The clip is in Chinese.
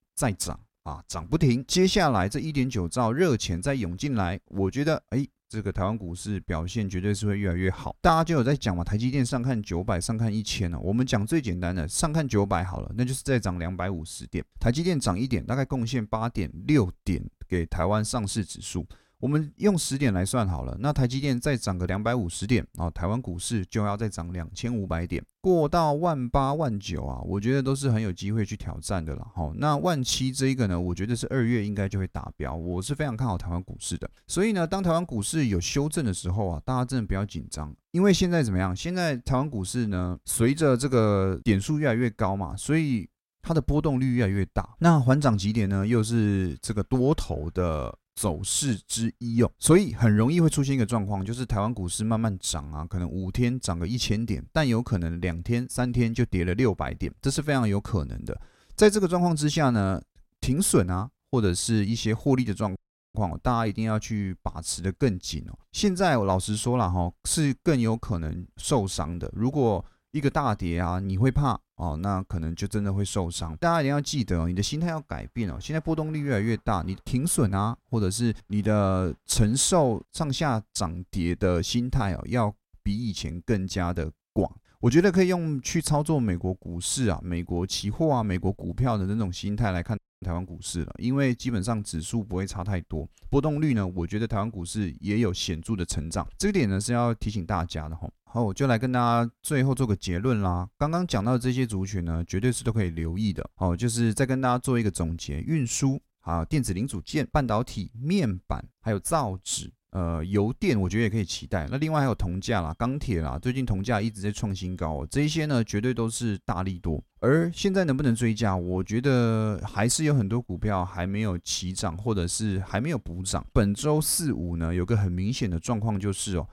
再涨啊，涨不停。接下来这一点九兆热钱再涌进来，我觉得哎。诶这个台湾股市表现绝对是会越来越好，大家就有在讲嘛，台积电上看九百，上看一千了。我们讲最简单的，上看九百好了，那就是再涨两百五十点，台积电涨一点，大概贡献八点六点给台湾上市指数。我们用十点来算好了，那台积电再涨个两百五十点啊，台湾股市就要再涨两千五百点，过到万八万九啊，我觉得都是很有机会去挑战的了。好，那万七这个呢，我觉得是二月应该就会达标。我是非常看好台湾股市的，所以呢，当台湾股市有修正的时候啊，大家真的不要紧张，因为现在怎么样？现在台湾股市呢，随着这个点数越来越高嘛，所以它的波动率越来越大。那环涨几点呢？又是这个多头的。走势之一哦，所以很容易会出现一个状况，就是台湾股市慢慢涨啊，可能五天涨个一千点，但有可能两天、三天就跌了六百点，这是非常有可能的。在这个状况之下呢，停损啊，或者是一些获利的状况，大家一定要去把持的更紧哦。现在我老实说了哈，是更有可能受伤的。如果一个大跌啊，你会怕哦，那可能就真的会受伤。大家一定要记得哦，你的心态要改变哦。现在波动率越来越大，你停损啊，或者是你的承受上下涨跌的心态哦，要比以前更加的广。我觉得可以用去操作美国股市啊、美国期货啊、美国股票的那种心态来看台湾股市了，因为基本上指数不会差太多，波动率呢，我觉得台湾股市也有显著的成长。这个点呢是要提醒大家的哈、哦。哦，我就来跟大家最后做个结论啦。刚刚讲到的这些族群呢，绝对是都可以留意的。哦，就是再跟大家做一个总结，运输啊，电子零组件、半导体、面板，还有造纸，呃，油电，我觉得也可以期待。那另外还有铜价啦、钢铁啦，最近铜价一直在创新高、哦，这些呢，绝对都是大力多。而现在能不能追加，我觉得还是有很多股票还没有起涨，或者是还没有补涨。本周四五呢，有个很明显的状况就是哦。